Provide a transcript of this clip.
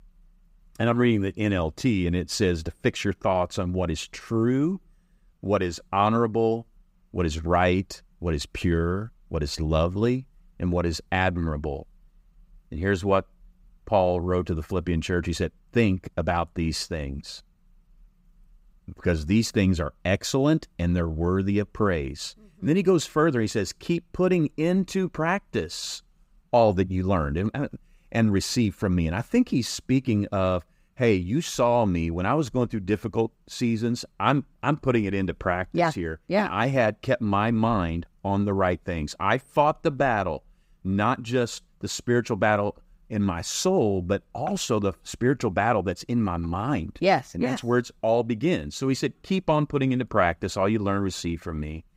9. And I'm reading the NLT, and it says to fix your thoughts on what is true, what is honorable, what is right, what is pure, what is lovely, and what is admirable. And here's what Paul wrote to the Philippian church he said, Think about these things, because these things are excellent and they're worthy of praise. And then he goes further he says keep putting into practice all that you learned and, and receive from me and i think he's speaking of hey you saw me when i was going through difficult seasons i'm I'm putting it into practice yeah. here yeah i had kept my mind on the right things i fought the battle not just the spiritual battle in my soul but also the spiritual battle that's in my mind yes and yes. that's where it's all begins so he said keep on putting into practice all you learn and receive from me